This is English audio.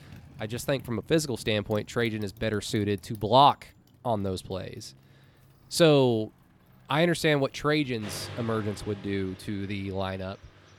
I just think from a physical standpoint, Trajan is better suited to block on those plays. So I understand what Trajan's emergence would do to the lineup.